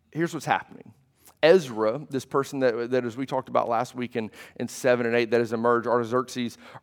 here's what's happening Ezra, this person that, that, as we talked about last week in, in seven and eight, that has emerged, Artaxerxes